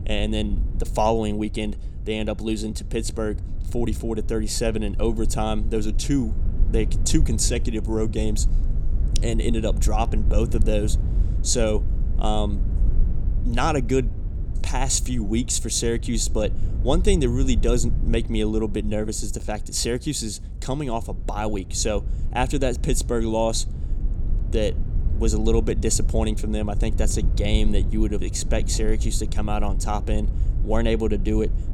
and then the following weekend they end up losing to Pittsburgh, forty-four to thirty-seven in overtime. Those are two they two consecutive road games, and ended up dropping both of those. So um, not a good past few weeks for Syracuse, but. One thing that really doesn't make me a little bit nervous is the fact that Syracuse is coming off a bye week. So after that Pittsburgh loss, that was a little bit disappointing from them. I think that's a game that you would have expect Syracuse to come out on top in. weren't able to do it.